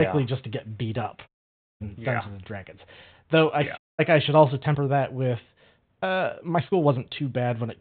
just to get beat up playing Dungeons yeah. and Dragons. Though I yeah. feel like I should also temper that with, uh, my school wasn't too bad when it